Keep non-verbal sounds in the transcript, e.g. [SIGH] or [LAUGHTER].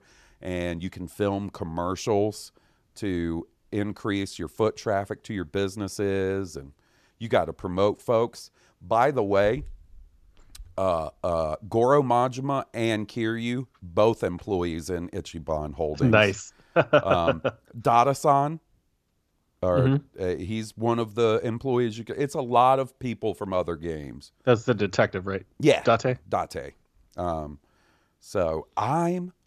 And you can film commercials to increase your foot traffic to your businesses. And you got to promote folks. By the way, uh, uh, Goro Majima and Kiryu, both employees in Ichiban Holdings. Nice. [LAUGHS] um san or mm-hmm. uh, he's one of the employees you can, it's a lot of people from other games that's the detective right yeah date date um, so I'm